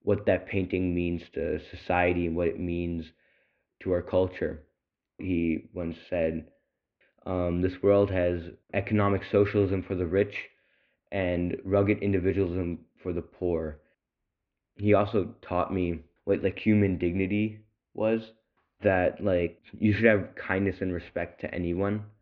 what that painting means to society and what it means to our culture. He once said, um, this world has economic socialism for the rich, and rugged individualism for the poor. He also taught me what like human dignity was—that like you should have kindness and respect to anyone,